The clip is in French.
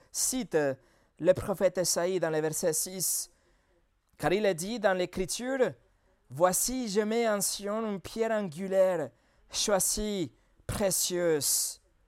cite le prophète Ésaïe dans les verset 6. Car il a dit dans l'écriture, Voici, je mets en Sion une pierre angulaire, choisie, précieuse.